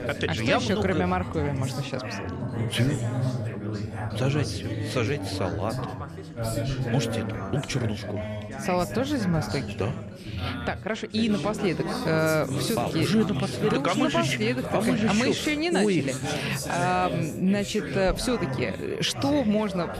Опять а же... Что я еще, много... кроме моркови можно сейчас посадить? Цвеклу. Сажать цвеклу, сажать салаты. Можете там лук чернушку. Салат тоже зимостойкий. Да. Так, хорошо. И напоследок э, все-таки а, да а, же... а мы, как... а мы еще не начали. Э, значит, э, все-таки что можно